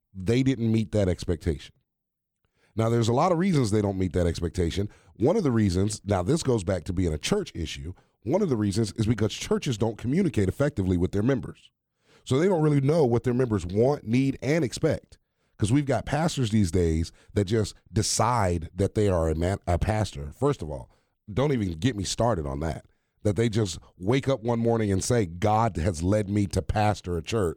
they didn't meet that expectation. Now, there's a lot of reasons they don't meet that expectation. One of the reasons, now this goes back to being a church issue, one of the reasons is because churches don't communicate effectively with their members. So they don't really know what their members want, need, and expect because we've got pastors these days that just decide that they are a, man, a pastor first of all don't even get me started on that that they just wake up one morning and say god has led me to pastor a